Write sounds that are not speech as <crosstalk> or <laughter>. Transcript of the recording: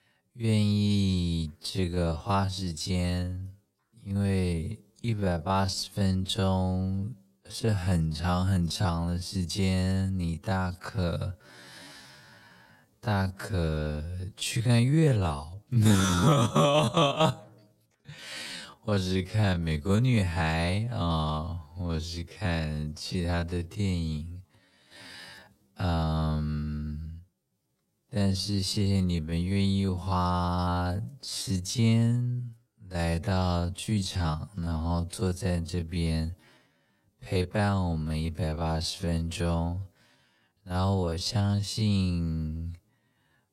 愿意这个花时间，因为一百八十分钟是很长很长的时间，你大可大可去看月老，我 <laughs> 是看美国女孩啊，我是、呃、看其他的电影，嗯，但是谢谢你们愿意花时间来到剧场，然后坐在这边。陪伴我们一百八十分钟，然后我相信